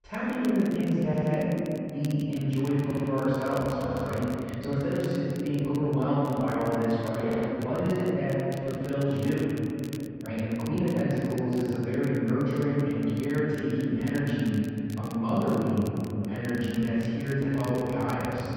tapping into things that we enjoy for ourselves, right? So instead of being overwhelmed by all this, right, what is it that fulfills you, right? And the Queen of Pentacles is a very nurturing and caretaking energy, a motherly energy that's here to help guide us.